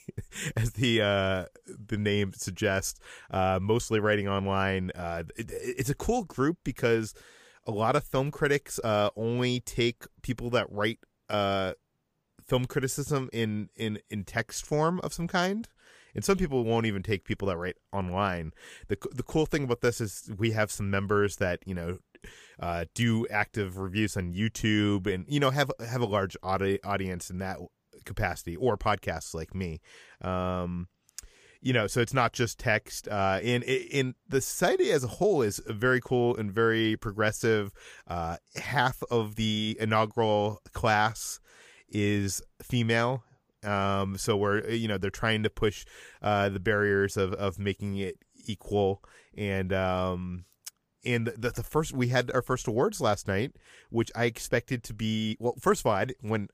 as the, uh, the name suggests, uh, mostly writing online. Uh, it, it's a cool group because a lot of film critics, uh, only take people that write, uh, film criticism in, in, in text form of some kind. And some people won't even take people that write online. The, the cool thing about this is we have some members that, you know, uh, do active reviews on YouTube and you know have have a large audi- audience in that capacity or podcasts like me um, you know so it's not just text uh, and in the society as a whole is very cool and very progressive uh, half of the inaugural class is female um, so we're you know they're trying to push uh, the barriers of of making it equal and um and the, the first we had our first awards last night, which I expected to be well. First of all, I'd, when